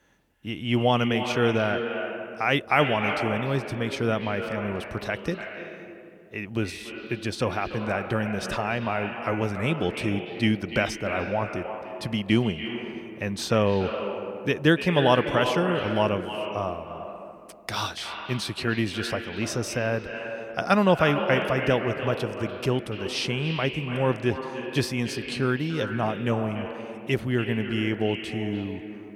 y- you want to make sure that I, I wanted to anyways to make sure that my family was protected it was it just so happened that during this time i i wasn't able to do the best that i wanted to be doing and so th- there came a lot of pressure a lot of um gosh insecurities just like elisa said i, I don't know if I, I if i dealt with much of the guilt or the shame i think more of the just the insecurity of not knowing if we are going to be able to